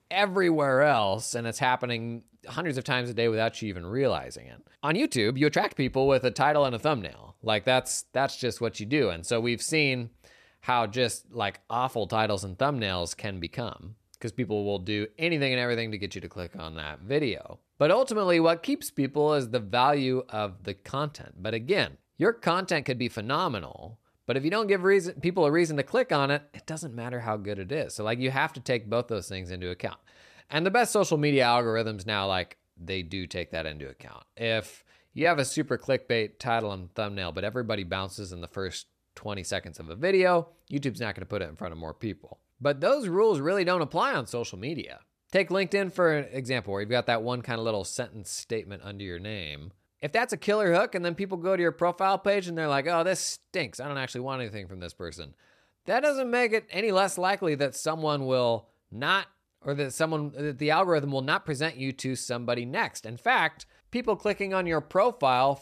everywhere else and it's happening hundreds of times a day without you even realizing it. On YouTube, you attract people with a title and a thumbnail. Like that's that's just what you do and so we've seen how just like awful titles and thumbnails can become cuz people will do anything and everything to get you to click on that video. But ultimately what keeps people is the value of the content. But again, your content could be phenomenal but if you don't give reason, people a reason to click on it it doesn't matter how good it is so like you have to take both those things into account and the best social media algorithms now like they do take that into account if you have a super clickbait title and thumbnail but everybody bounces in the first 20 seconds of a video youtube's not going to put it in front of more people but those rules really don't apply on social media take linkedin for an example where you've got that one kind of little sentence statement under your name if that's a killer hook and then people go to your profile page and they're like, "Oh, this stinks. I don't actually want anything from this person." That doesn't make it any less likely that someone will not or that someone that the algorithm will not present you to somebody next. In fact, people clicking on your profile